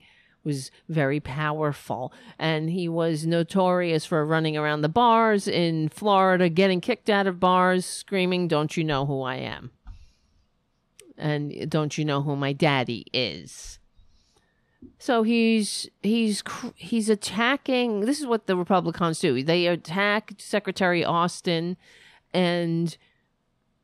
was very powerful and he was notorious for running around the bars in Florida getting kicked out of bars screaming don't you know who I am and don't you know who my daddy is so he's he's he's attacking this is what the republicans do they attack secretary austin and